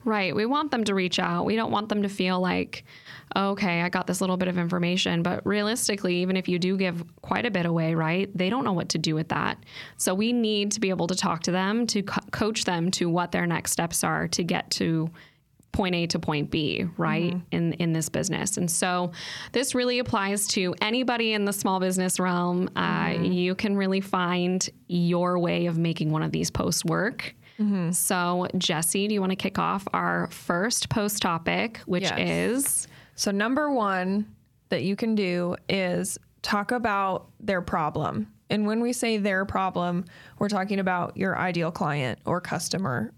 Right. We want them to reach out. We don't want them to feel like, okay, I got this little bit of information. But realistically, even if you do give quite a bit away, right, they don't know what to do with that. So we need to be able to talk to them to co- coach them to what their next steps are to get to. Point A to point B, right? Mm-hmm. In in this business, and so this really applies to anybody in the small business realm. Mm-hmm. Uh, you can really find your way of making one of these posts work. Mm-hmm. So, Jesse, do you want to kick off our first post topic, which yes. is so number one that you can do is talk about their problem. And when we say their problem, we're talking about your ideal client or customer